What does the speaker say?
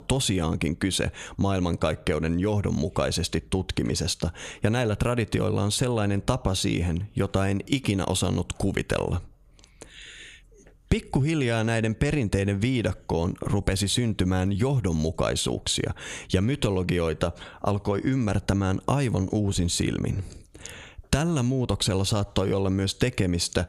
tosiaankin kyse maailmankaikkeuden johdonmukaisesti tutkimisesta, ja näillä traditioilla on sellainen tapa siihen, jota en ikinä osannut kuvitella. Pikkuhiljaa näiden perinteiden viidakkoon rupesi syntymään johdonmukaisuuksia ja mytologioita alkoi ymmärtämään aivan uusin silmin. Tällä muutoksella saattoi olla myös tekemistä